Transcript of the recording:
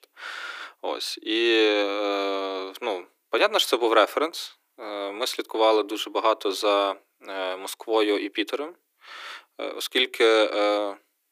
Ось і, ну, понятно, що це був референс. Ми слідкували дуже багато за Москвою і Пітерем. Оскільки,